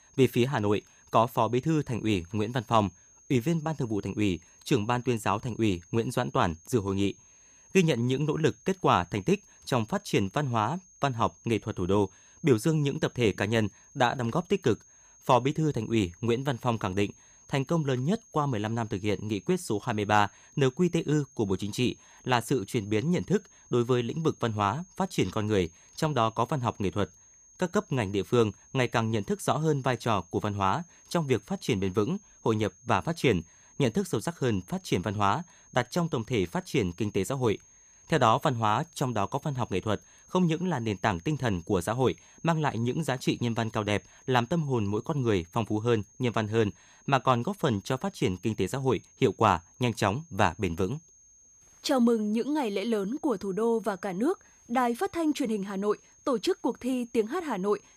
Về phía Hà Nội có Phó Bí thư Thành ủy Nguyễn Văn Phòng, Ủy viên Ban Thường vụ Thành ủy, Trưởng Ban Tuyên giáo Thành ủy Nguyễn Doãn Toản dự hội nghị ghi nhận những nỗ lực kết quả thành tích trong phát triển văn hóa, văn học nghệ thuật thủ đô, biểu dương những tập thể cá nhân đã đóng góp tích cực. Phó Bí thư Thành ủy Nguyễn Văn Phong khẳng định, thành công lớn nhất qua 15 năm thực hiện nghị quyết số 23 quy tế ư của Bộ Chính trị là sự chuyển biến nhận thức đối với lĩnh vực văn hóa, phát triển con người, trong đó có văn học nghệ thuật. Các cấp ngành địa phương ngày càng nhận thức rõ hơn vai trò của văn hóa trong việc phát triển bền vững, hội nhập và phát triển nhận thức sâu sắc hơn phát triển văn hóa đặt trong tổng thể phát triển kinh tế xã hội. Theo đó, văn hóa trong đó có văn học nghệ thuật không những là nền tảng tinh thần của xã hội, mang lại những giá trị nhân văn cao đẹp, làm tâm hồn mỗi con người phong phú hơn, nhân văn hơn mà còn góp phần cho phát triển kinh tế xã hội hiệu quả, nhanh chóng và bền vững. Chào mừng những ngày lễ lớn của thủ đô và cả nước, Đài Phát thanh Truyền hình Hà Nội tổ chức cuộc thi Tiếng hát Hà Nội